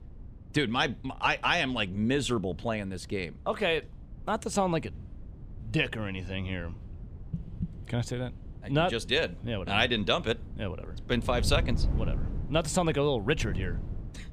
dude, my, my I, I am like miserable playing this game. Okay. Not to sound like a dick or anything here. Can I say that? You Not just did. And yeah, I didn't dump it. Yeah, whatever. It's been five seconds. Whatever. Not to sound like a little Richard here,